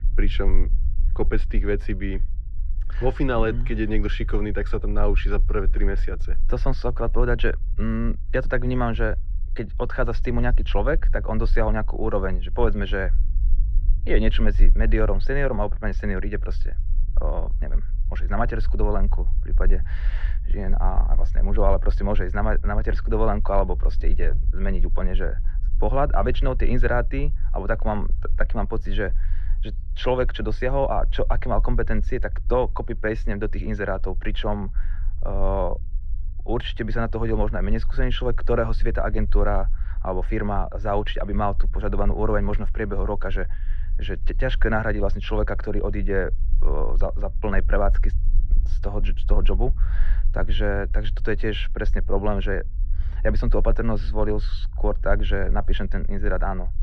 pričom kopec tých vecí by... Vo finále, keď je niekto šikovný, tak sa tam nauší za prvé tri mesiace. To som sokrát povedať, že mm, ja to tak vnímam, že keď odchádza z týmu nejaký človek, tak on dosiahol nejakú úroveň. že Povedzme, že je niečo medzi mediorom, seniorom a úplne senior ide proste, o, neviem, môže ísť na materskú dovolenku v prípade žien a, a vlastne mužov, ale proste môže ísť na, na materskú dovolenku alebo proste ide zmeniť úplne že pohľad. A väčšinou tie inzeráty, alebo takú mám, taký mám pocit, že že človek, čo dosiahol a aké mal kompetencie, tak to copy-pastenem do tých inzerátov, pričom uh, určite by sa na to hodil možno aj menej skúsený človek, ktorého si vie tá agentúra alebo firma zaučiť, aby mal tú požadovanú úroveň možno v priebehu roka, že, že ťažko nahradí vlastne človeka, ktorý odíde uh, za, za plnej prevádzky z toho, z toho jobu. Takže, takže toto je tiež presne problém, že... Ja by som tú opatrnosť zvolil skôr tak, že napíšem ten inzerát, áno,